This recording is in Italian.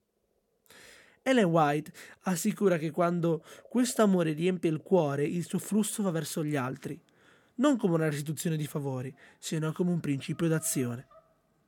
Ellen White assicura che quando questo amore riempie il cuore il suo flusso va verso gli altri, non come una restituzione di favori, sino come un principio d'azione.